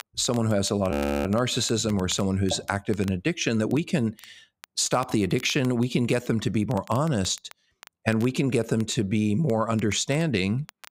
someone who has a lot of narcissism or someone who's active in addiction, that we can stop the addiction, we can get them to be more honest. And we can get them to be more understanding, right.